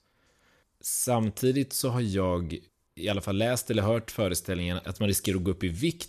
Samtidigt så har jag i alla fall läst eller hört föreställningen att man riskerar att gå upp i